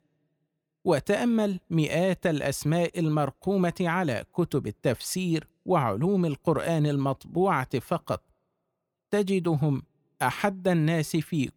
وتأمل مئات الأسماء المرقومة على كتب التفسير وعلوم القرآن المطبوعة فقط، تجدهم أحد الناس في